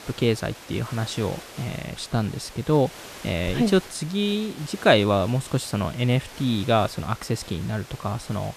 プ経済っていう話を、えー、したんですけど、えーはい、一応次、次回はもう少しその NFT がそのアクセスキーになるとか、その